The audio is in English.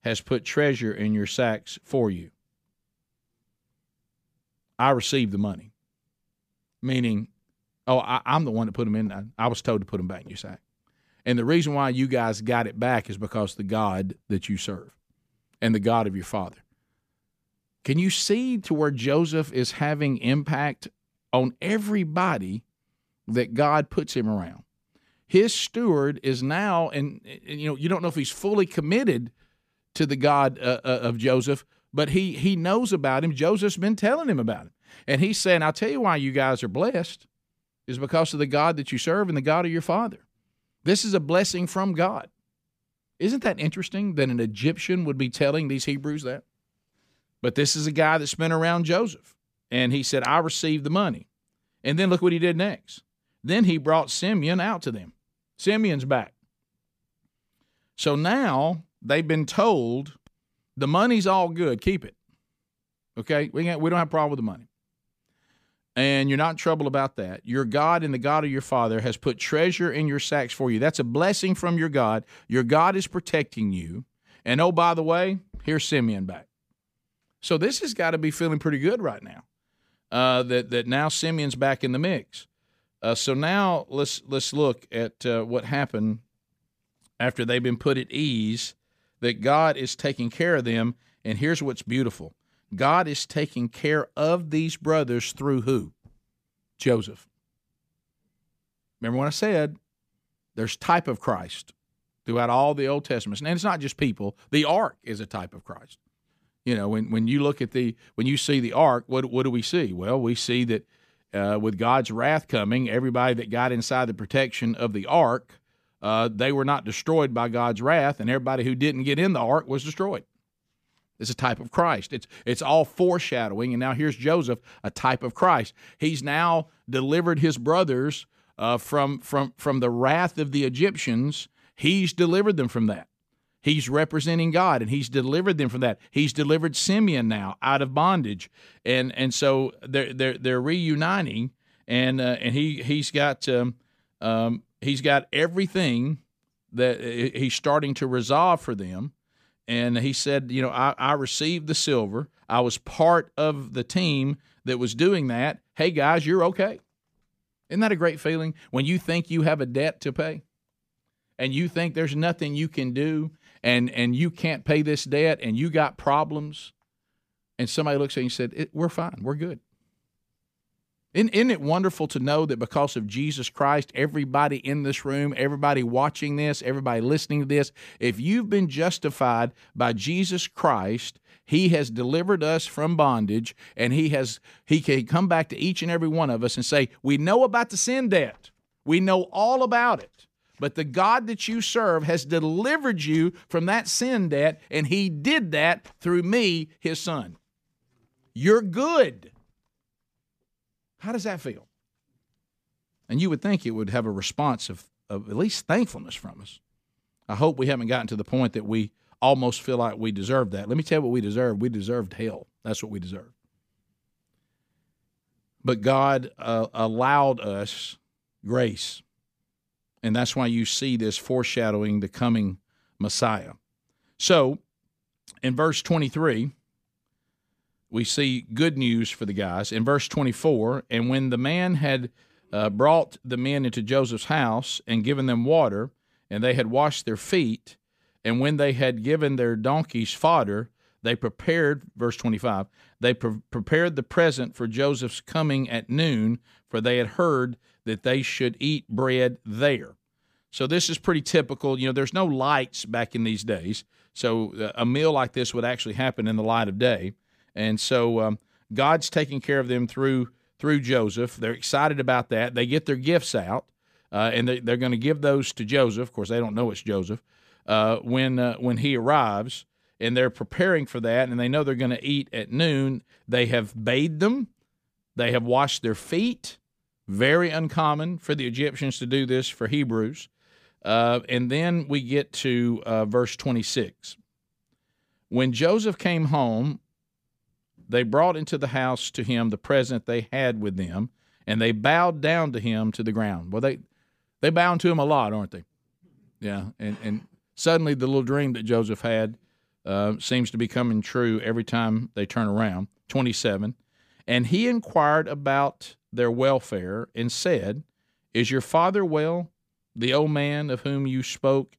has put treasure in your sacks for you i received the money meaning oh I, i'm the one that put them in I, I was told to put them back in your sack and the reason why you guys got it back is because the god that you serve and the god of your father can you see to where joseph is having impact on everybody that god puts him around his steward is now and, and you know you don't know if he's fully committed to the God uh, uh, of Joseph, but he he knows about him. Joseph's been telling him about it, and he's saying, "I'll tell you why you guys are blessed, is because of the God that you serve and the God of your father." This is a blessing from God. Isn't that interesting that an Egyptian would be telling these Hebrews that? But this is a guy that's been around Joseph, and he said, "I received the money," and then look what he did next. Then he brought Simeon out to them. Simeon's back. So now. They've been told the money's all good. Keep it. Okay? We don't have a problem with the money. And you're not in trouble about that. Your God and the God of your father has put treasure in your sacks for you. That's a blessing from your God. Your God is protecting you. And oh, by the way, here's Simeon back. So this has got to be feeling pretty good right now uh, that, that now Simeon's back in the mix. Uh, so now let's, let's look at uh, what happened after they've been put at ease that god is taking care of them and here's what's beautiful god is taking care of these brothers through who joseph remember when i said there's type of christ throughout all the old Testament. and it's not just people the ark is a type of christ you know when, when you look at the when you see the ark what, what do we see well we see that uh, with god's wrath coming everybody that got inside the protection of the ark uh, they were not destroyed by God's wrath, and everybody who didn't get in the ark was destroyed. It's a type of Christ. It's it's all foreshadowing. And now here's Joseph, a type of Christ. He's now delivered his brothers uh, from from from the wrath of the Egyptians. He's delivered them from that. He's representing God, and he's delivered them from that. He's delivered Simeon now out of bondage, and and so they're they they're reuniting, and uh, and he he's got um. um he's got everything that he's starting to resolve for them and he said you know I, I received the silver i was part of the team that was doing that hey guys you're okay isn't that a great feeling when you think you have a debt to pay and you think there's nothing you can do and and you can't pay this debt and you got problems and somebody looks at you and said it, we're fine we're good isn't it wonderful to know that because of jesus christ everybody in this room everybody watching this everybody listening to this if you've been justified by jesus christ he has delivered us from bondage and he has he can come back to each and every one of us and say we know about the sin debt we know all about it but the god that you serve has delivered you from that sin debt and he did that through me his son you're good how does that feel? And you would think it would have a response of, of at least thankfulness from us. I hope we haven't gotten to the point that we almost feel like we deserve that. Let me tell you what we deserve. We deserved hell. That's what we deserve. But God uh, allowed us grace. And that's why you see this foreshadowing the coming Messiah. So in verse 23. We see good news for the guys. In verse 24, and when the man had uh, brought the men into Joseph's house and given them water, and they had washed their feet, and when they had given their donkeys fodder, they prepared, verse 25, they pre- prepared the present for Joseph's coming at noon, for they had heard that they should eat bread there. So this is pretty typical. You know, there's no lights back in these days. So a meal like this would actually happen in the light of day and so um, god's taking care of them through through joseph they're excited about that they get their gifts out uh, and they, they're going to give those to joseph of course they don't know it's joseph uh, when uh, when he arrives and they're preparing for that and they know they're going to eat at noon they have bathed them they have washed their feet very uncommon for the egyptians to do this for hebrews uh, and then we get to uh, verse twenty six when joseph came home they brought into the house to him the present they had with them, and they bowed down to him to the ground. Well, they they bowed to him a lot, aren't they? Yeah. And and suddenly the little dream that Joseph had uh, seems to be coming true every time they turn around. Twenty seven, and he inquired about their welfare and said, "Is your father well? The old man of whom you spoke